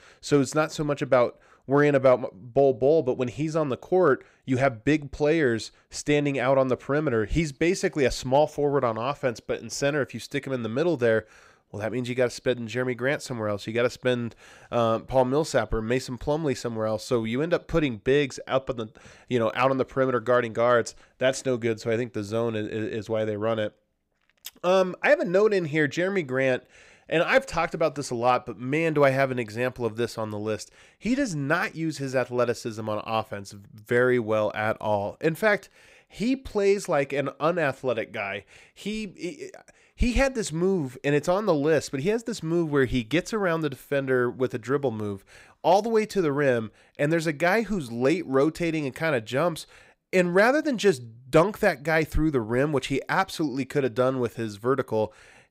So it's not so much about worrying about Bull Bull, but when he's on the court, you have big players standing out on the perimeter. He's basically a small forward on offense, but in center, if you stick him in the middle there, well, that means you got to spend Jeremy Grant somewhere else. You got to spend uh, Paul Millsap or Mason Plumley somewhere else. So you end up putting bigs out on the, you know, out on the perimeter guarding guards. That's no good. So I think the zone is why they run it. Um, I have a note in here, Jeremy Grant, and I've talked about this a lot. But man, do I have an example of this on the list. He does not use his athleticism on offense very well at all. In fact. He plays like an unathletic guy. He he had this move and it's on the list, but he has this move where he gets around the defender with a dribble move all the way to the rim and there's a guy who's late rotating and kind of jumps and rather than just dunk that guy through the rim which he absolutely could have done with his vertical,